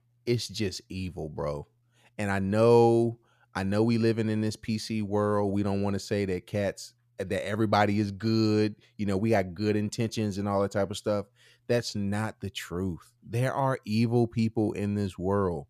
it's just evil bro and i know i know we living in this pc world we don't want to say that cats that everybody is good you know we got good intentions and all that type of stuff that's not the truth. There are evil people in this world